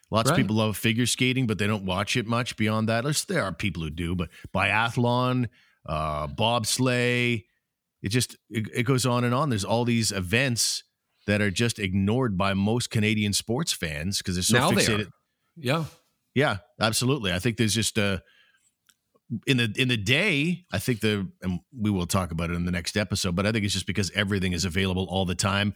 Lots right. of people love figure skating but they don't watch it much beyond that. There's, there are people who do, but biathlon, uh bobsleigh, it just it, it goes on and on. There's all these events that are just ignored by most Canadian sports fans because they're so now fixated they Yeah. Yeah, absolutely. I think there's just a in the in the day, I think the and we will talk about it in the next episode, but I think it's just because everything is available all the time